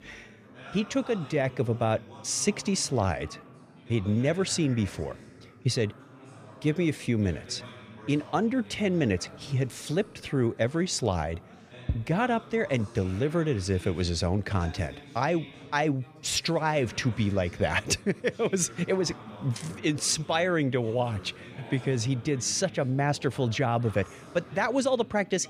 He took a deck of about 60 slides he'd never seen before. He said, Give me a few minutes. In under 10 minutes, he had flipped through every slide. Got up there and delivered it as if it was his own content. I I strive to be like that. it was it was inspiring to watch because he did such a masterful job of it. But that was all the practice